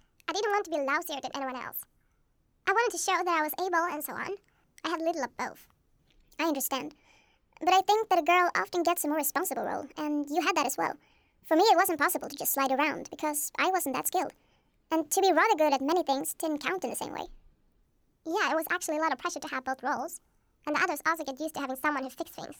i didn't want to be lousier than anyone else i wanted to show that i was able and so on i had little of both. i understand but i think that a girl often gets a more responsible role and you had that as well. For me, it wasn't possible to just slide around because I wasn't that skilled. And to be rather good at many things didn't count in the same way. Yeah, it was actually a lot of pressure to have both roles. And the others also get used to having someone who fixed things.